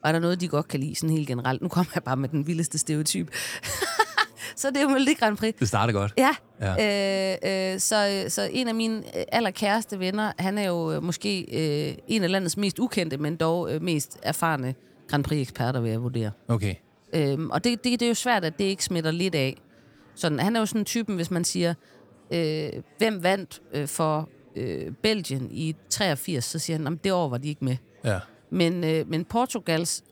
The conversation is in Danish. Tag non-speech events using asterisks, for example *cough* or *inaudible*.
og er der noget, de godt kan lide, sådan helt generelt? Nu kommer jeg bare med den vildeste stereotyp. *laughs* Så det er jo vel det Grand Prix. Det starter godt. Ja. ja. Æ, æ, så, så en af mine allerkæreste venner, han er jo måske en af landets mest ukendte, men dog mest erfarne Grand Prix eksperter, vil jeg vurdere. Okay. Æm, og det, det, det er jo svært, at det ikke smitter lidt af. Sådan, han er jo sådan en type, hvis man siger, æ, hvem vandt for æ, Belgien i 83, så siger han, at det år var de ikke med. Ja. Men, æ, men Portugals